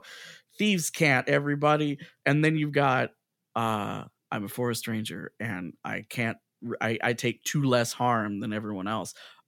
Thieves can't everybody, and then you've got uh I'm a forest ranger and I can't. I, I take two less harm than everyone else.